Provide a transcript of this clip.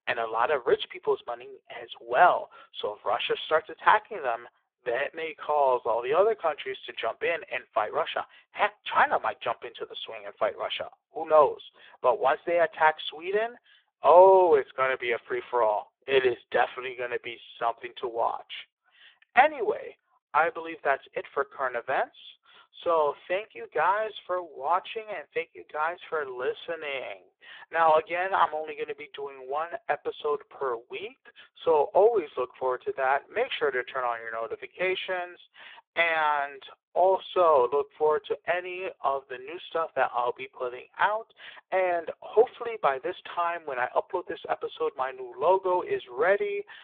and a lot of rich people's money as well. So if Russia starts attacking them... That may cause all the other countries to jump in and fight Russia. Heck, China might jump into the swing and fight Russia. Who knows? But once they attack Sweden, oh, it's going to be a free for all. It is definitely going to be something to watch. Anyway, I believe that's it for current events. So, thank you guys for watching and thank you guys for listening. Now, again, I'm only going to be doing one episode per week. So, always look forward to that. Make sure to turn on your notifications. And also, look forward to any of the new stuff that I'll be putting out. And hopefully, by this time when I upload this episode, my new logo is ready